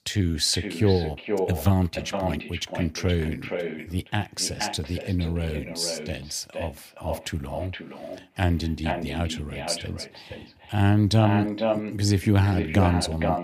to secure a vantage point which controlled the access to the inner roadsteads of, of Toulon and indeed the outer roadsteads and because um, if you had guns on